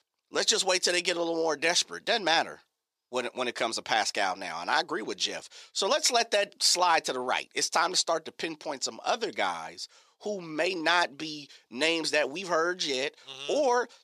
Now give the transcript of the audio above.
let's just wait till they get a little more desperate. Doesn't matter when it, when it comes to Pascal now. And I agree with Jeff. So let's let that slide to the right. It's time to start to pinpoint some other guys. Who may not be names that we've heard yet, mm-hmm. or